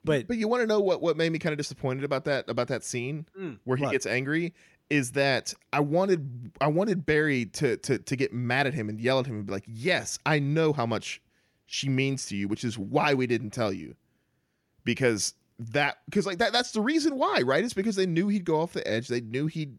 But but you want to know what what made me kind of disappointed about that about that scene mm, where he what? gets angry is that I wanted I wanted Barry to to to get mad at him and yell at him and be like, yes, I know how much she means to you, which is why we didn't tell you because that because like that that's the reason why, right? It's because they knew he'd go off the edge. They knew he'd